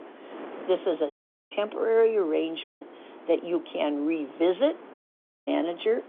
This is a, temporary arrangement that you can revisit manager